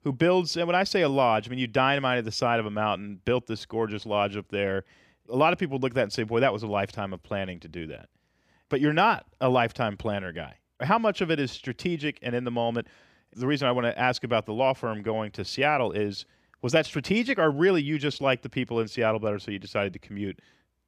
who builds and when i say a lodge i mean you dynamite the side of a mountain built this gorgeous lodge up there a lot of people look at that and say boy that was a lifetime of planning to do that but you're not a lifetime planner guy how much of it is strategic and in the moment the reason i want to ask about the law firm going to seattle is was that strategic or really you just like the people in seattle better so you decided to commute